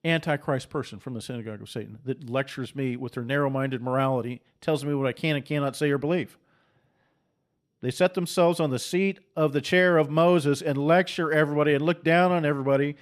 Antichrist person from the synagogue of Satan that lectures me with their narrow minded morality, tells me what I can and cannot say or believe. They set themselves on the seat of the chair of Moses and lecture everybody and look down on everybody